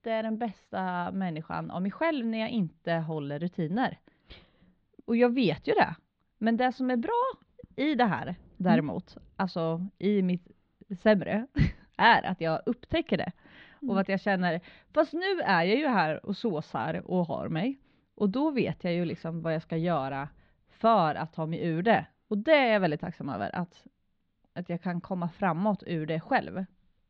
den bästa människan av mig själv när jag inte håller rutiner. Och jag vet ju det. Men det som är bra i det här däremot, mm. alltså i mitt sämre är att jag upptäcker det. Och att jag känner... Fast nu är jag ju här och såsar och har mig. Och då vet jag ju liksom vad jag ska göra för att ta mig ur det. Och det är jag väldigt tacksam över. Att, att jag kan komma framåt ur det själv.